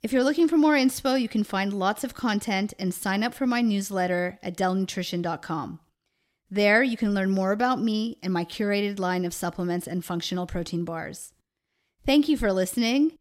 If you're looking for more inspo, you can find lots of content and sign up for my newsletter at dellnutrition.com. There, you can learn more about me and my curated line of supplements and functional protein bars. Thank you for listening,